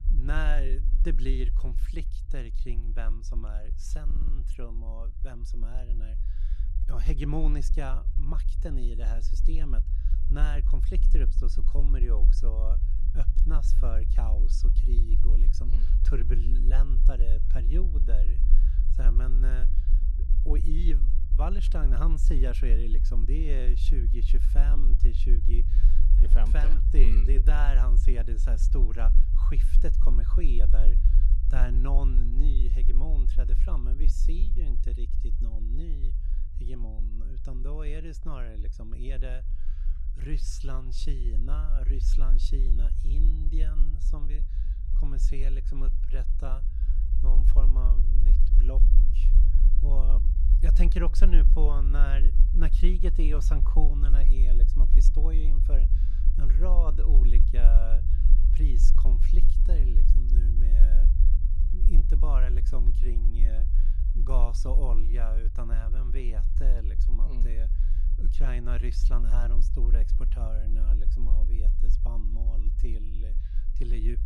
när det blir konflikter kring vem som är centrum och vem som är den här ja, hegemoniska makten i det här systemet. När konflikter uppstår så kommer det också öppnas för kaos och krig och liksom mm. turbulentare perioder. Så här, men, och i Wallerstein, när han säger så är det liksom, det är 2025 till 2050. Mm. Det är där han ser det så här stora skiftet kommer ske, där, där någon ny hegemon träder fram. Men vi ser ju inte riktigt någon ny hegemon, utan då är det snarare liksom, är det Ryssland, Kina, Ryssland, Kina, Indien som vi kommer se liksom upprätta. Någon form av nytt block. Och jag tänker också nu på när, när kriget är och sanktionerna är liksom att vi står ju inför en rad olika priskonflikter liksom nu med. Inte bara liksom kring eh, gas och olja utan även vete liksom att mm. det, Ukraina och Ryssland är de stora exportörerna liksom av vete, spannmål till till